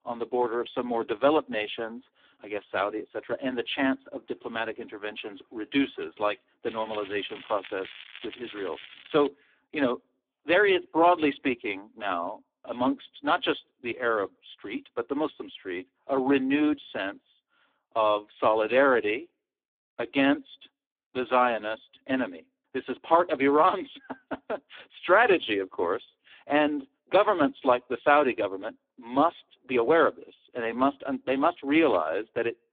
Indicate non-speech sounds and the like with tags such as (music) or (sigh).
on the border of some more developed nations, I guess Saudi, etc., and the chance of diplomatic interventions reduces, like the normalization process with Israel. So, you know. There is broadly speaking now amongst not just the Arab street, but the Muslim street, a renewed sense of solidarity against the Zionist enemy. This is part of Iran's (laughs) strategy, of course. And governments like the Saudi government must be aware of this and they must, they must realize that it